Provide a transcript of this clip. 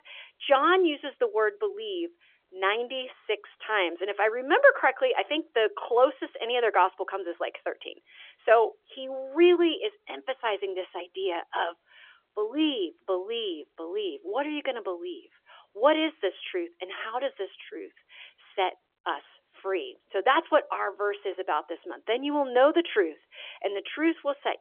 John uses the word believe 96 times. And if I remember correctly, I think the closest any other gospel comes is like 13. So, he really is emphasizing this idea of believe believe believe what are you going to believe what is this truth and how does this truth set us free so that's what our verse is about this month then you will know the truth and the truth will set